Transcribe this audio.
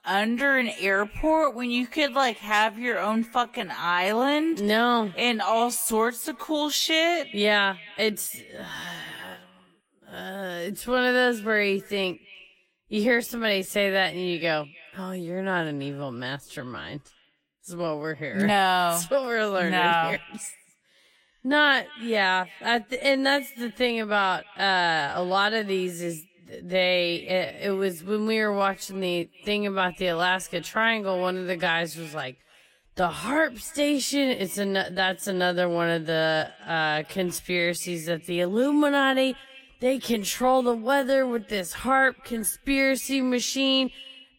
under an airport when you could like have your own fucking island? No. And all sorts of cool shit. Yeah. It's uh, it's one of those where you think you hear somebody say that and you go, "Oh, you're not an evil mastermind." That's what we're here. No. That's what we're learning no. here. It's not. Yeah. The, and that's the thing about uh, a lot of these is they. It, it was when we were watching the thing about the Alaska Triangle. One of the guys was like, "The Harp Station." It's an, that's another one of the uh, conspiracies that the Illuminati. They control the weather with this HARP conspiracy machine.